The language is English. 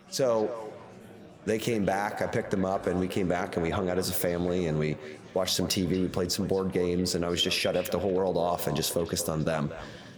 So they came back i picked them up and we came back and we hung out as a family and we watched some tv we played some board games and i was just shut off the whole world off and just focused on them